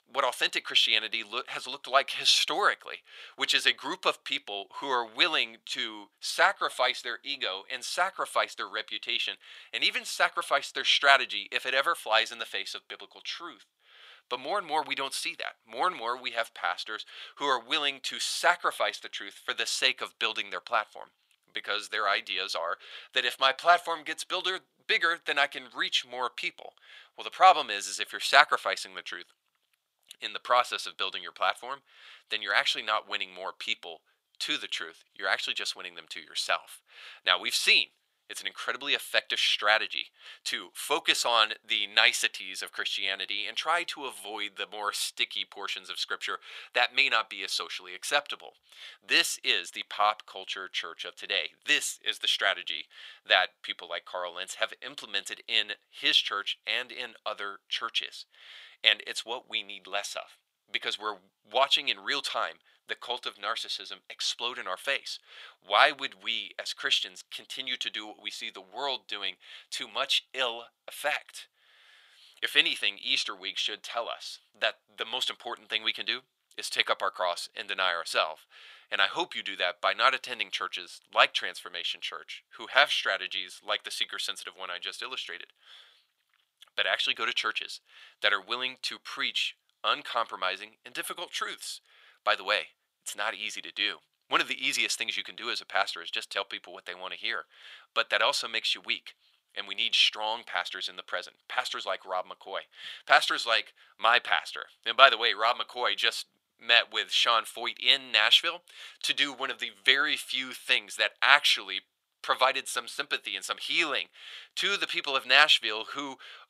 what authentic Christianity lo- has looked like historically, which is a group of people who are willing to sacrifice their ego and sacrifice their reputation and even sacrifice their strategy if it ever flies in the face of biblical truth but more and more we don't see that more and more we have pastors who are willing to sacrifice the truth for the sake of building their platform because their ideas are that if my platform gets builder, bigger then i can reach more people well the problem is is if you're sacrificing the truth in the process of building your platform then you're actually not winning more people to the truth you're actually just winning them to yourself now we've seen it's an incredibly effective strategy to focus on the niceties of Christianity and try to avoid the more sticky portions of scripture that may not be as socially acceptable. This is the pop culture church of today. This is the strategy that people like Carl Lentz have implemented in his church and in other churches. And it's what we need less of because we're watching in real time the cult of narcissism explode in our face. Why would we as Christians continue to do what we see the world doing to much ill effect? If anything Easter week should tell us that the most important thing we can do is take up our cross and deny ourselves. And I hope you do that by not attending churches like Transformation Church who have strategies like the seeker sensitive one I just illustrated. But actually go to churches that are willing to preach uncompromising and difficult truths. By the way, it's not easy to do one of the easiest things you can do as a pastor is just tell people what they want to hear but that also makes you weak and we need strong pastors in the present pastors like rob mccoy pastors like my pastor and by the way rob mccoy just met with sean foyt in nashville to do one of the very few things that actually provided some sympathy and some healing to the people of nashville who